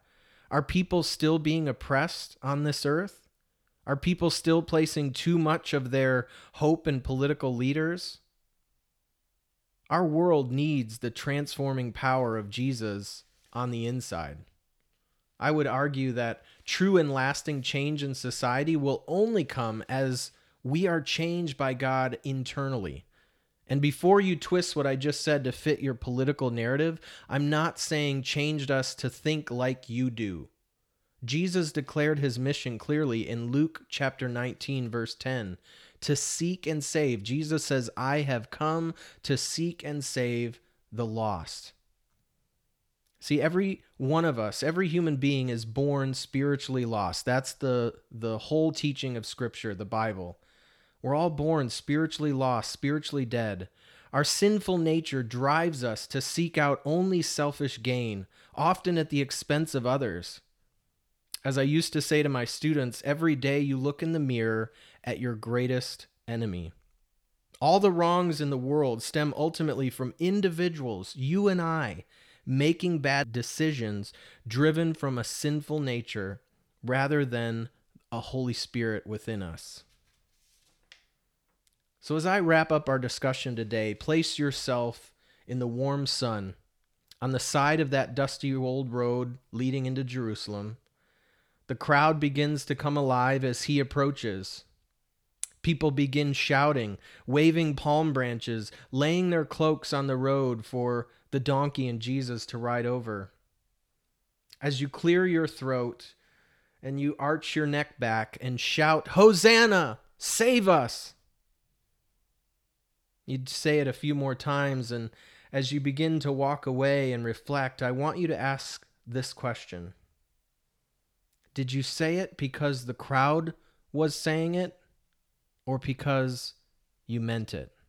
Are people still being oppressed on this earth? Are people still placing too much of their hope in political leaders? Our world needs the transforming power of Jesus on the inside. I would argue that true and lasting change in society will only come as we are changed by God internally. And before you twist what I just said to fit your political narrative, I'm not saying changed us to think like you do. Jesus declared his mission clearly in Luke chapter 19, verse 10, to seek and save. Jesus says, I have come to seek and save the lost. See, every one of us, every human being is born spiritually lost. That's the, the whole teaching of Scripture, the Bible. We're all born spiritually lost, spiritually dead. Our sinful nature drives us to seek out only selfish gain, often at the expense of others. As I used to say to my students, every day you look in the mirror at your greatest enemy. All the wrongs in the world stem ultimately from individuals, you and I, making bad decisions driven from a sinful nature rather than a Holy Spirit within us. So, as I wrap up our discussion today, place yourself in the warm sun on the side of that dusty old road leading into Jerusalem. The crowd begins to come alive as he approaches. People begin shouting, waving palm branches, laying their cloaks on the road for the donkey and Jesus to ride over. As you clear your throat and you arch your neck back and shout, Hosanna! Save us! You'd say it a few more times, and as you begin to walk away and reflect, I want you to ask this question. Did you say it because the crowd was saying it or because you meant it?